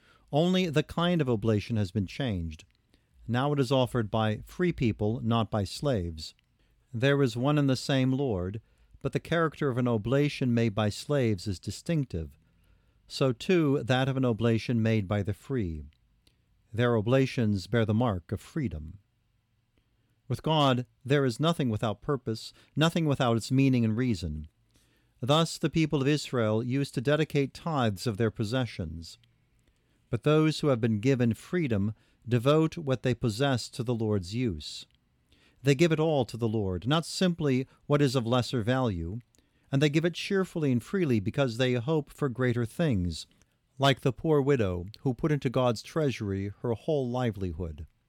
Only the kind of oblation has been changed. Now it is offered by free people, not by slaves. There is one and the same Lord. But the character of an oblation made by slaves is distinctive, so too that of an oblation made by the free. Their oblations bear the mark of freedom. With God there is nothing without purpose, nothing without its meaning and reason. Thus the people of Israel used to dedicate tithes of their possessions. But those who have been given freedom devote what they possess to the Lord's use. They give it all to the Lord, not simply what is of lesser value, and they give it cheerfully and freely because they hope for greater things, like the poor widow who put into God's treasury her whole livelihood.